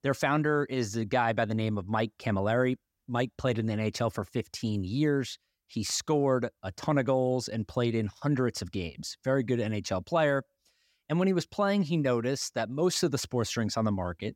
Their founder is a guy by the name of Mike Camilleri. Mike played in the NHL for 15 years, he scored a ton of goals and played in hundreds of games. Very good NHL player. And when he was playing, he noticed that most of the sports drinks on the market,